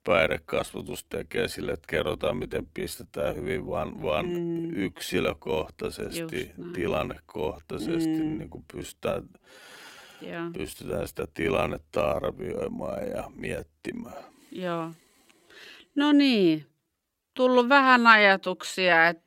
päide, päide tekee sille, että kerrotaan, miten pistetään hyvin, vaan, vaan mm. yksilökohtaisesti, Just tilannekohtaisesti mm. niin pystytään, pystytään sitä tilannetta arvioimaan ja miettimään. Joo. No niin, tullut vähän ajatuksia,